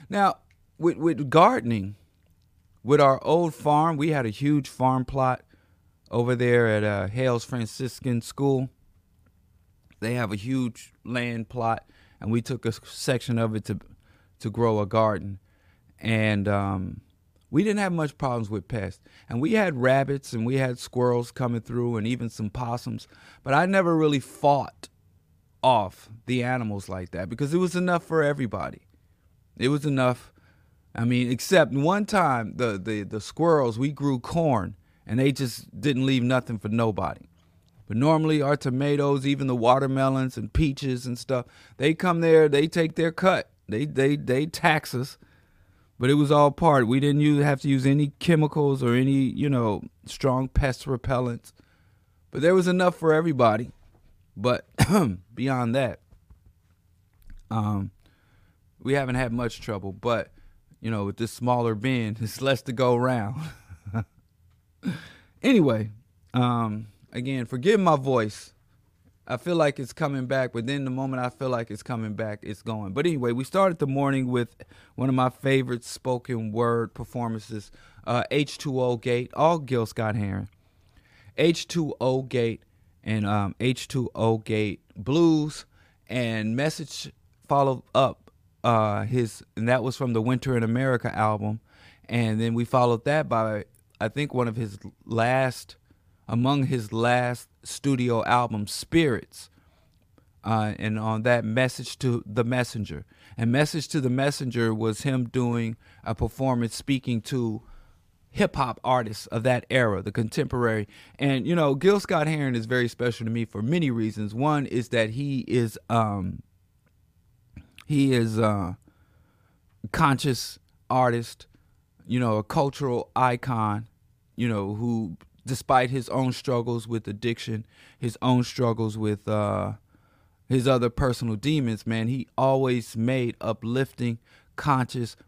now with with gardening. With our old farm, we had a huge farm plot. Over there at uh, Hales Franciscan School, they have a huge land plot, and we took a section of it to to grow a garden. And um, we didn't have much problems with pests. And we had rabbits and we had squirrels coming through and even some possums. But I never really fought off the animals like that because it was enough for everybody. It was enough, I mean, except one time the the, the squirrels, we grew corn, and they just didn't leave nothing for nobody but normally our tomatoes even the watermelons and peaches and stuff they come there they take their cut they, they, they tax us but it was all part we didn't use, have to use any chemicals or any you know strong pest repellents but there was enough for everybody but beyond that um, we haven't had much trouble but you know with this smaller bin it's less to go around anyway um again forgive my voice i feel like it's coming back but then the moment i feel like it's coming back it's going but anyway we started the morning with one of my favorite spoken word performances uh h2o gate all gil scott heron h2o gate and um h2o gate blues and message followed up uh his and that was from the winter in america album and then we followed that by I think one of his last among his last studio album Spirits uh and on that Message to the Messenger. And Message to the Messenger was him doing a performance speaking to hip hop artists of that era, the contemporary. And you know, Gil Scott-Heron is very special to me for many reasons. One is that he is um he is a uh, conscious artist. You know, a cultural icon. You know, who, despite his own struggles with addiction, his own struggles with uh, his other personal demons, man, he always made uplifting, conscious,